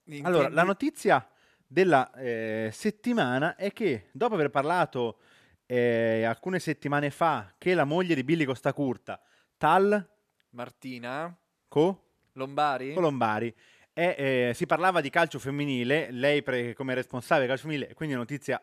In allora, t- la notizia della eh, settimana è che dopo aver parlato... Eh, alcune settimane fa che la moglie di Billy Costa Curta, Tal Martina Co Lombari, Co Lombari eh, eh, si parlava di calcio femminile lei pre- come responsabile del calcio femminile quindi notizia